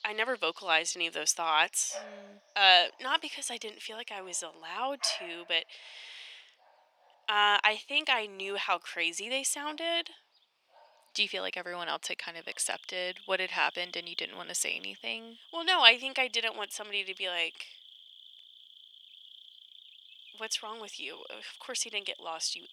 I never vocalized any of those thoughts. Mm. Uh, not because I didn't feel like I was allowed to, but uh, I think I knew how crazy they sounded. Do you feel like everyone else had kind of accepted what had happened and you didn't want to say anything? Well, no, I think I didn't want somebody to be like, What's wrong with you? Of course he didn't get lost, you